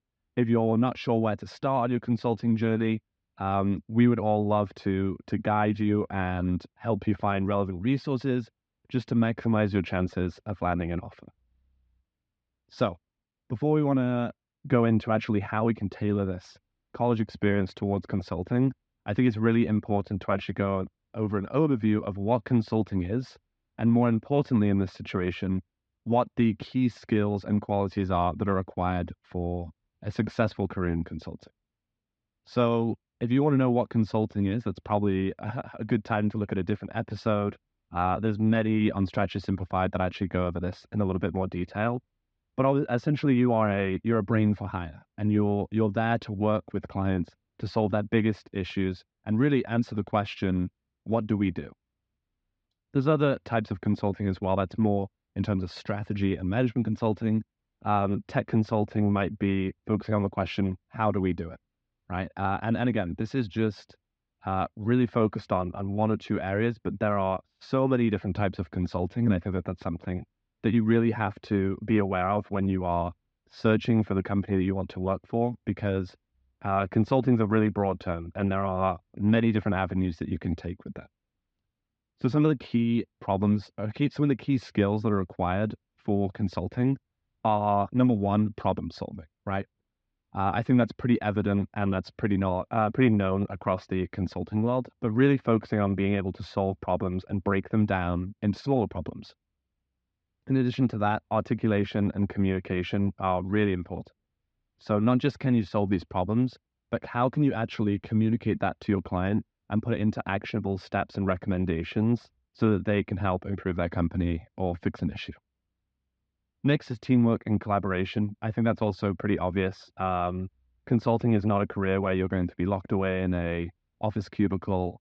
if you're not sure where to start your consulting journey um, we would all love to, to guide you and help you find relevant resources just to maximize your chances of landing an offer so before we want to go into actually how we can tailor this college experience towards consulting i think it's really important to actually go over an overview of what consulting is and more importantly, in this situation, what the key skills and qualities are that are required for a successful career in consulting. So, if you want to know what consulting is, that's probably a good time to look at a different episode. Uh, there's many on Strategy simplified that I actually go over this in a little bit more detail. But essentially, you are a you're a brain for hire, and you're you're there to work with clients to solve their biggest issues and really answer the question: What do we do? There's other types of consulting as well. That's more in terms of strategy and management consulting. Um, tech consulting might be focusing on the question, how do we do it? Right. Uh, and, and again, this is just uh, really focused on, on one or two areas, but there are so many different types of consulting. And I think that that's something that you really have to be aware of when you are searching for the company that you want to work for, because uh, consulting is a really broad term and there are many different avenues that you can take with that. So some of the key problems, key, some of the key skills that are required for consulting, are number one problem solving. Right? Uh, I think that's pretty evident and that's pretty not uh, pretty known across the consulting world. But really focusing on being able to solve problems and break them down into smaller problems. In addition to that, articulation and communication are really important. So not just can you solve these problems, but how can you actually communicate that to your client? and put it into actionable steps and recommendations so that they can help improve their company or fix an issue next is teamwork and collaboration i think that's also pretty obvious um, consulting is not a career where you're going to be locked away in a office cubicle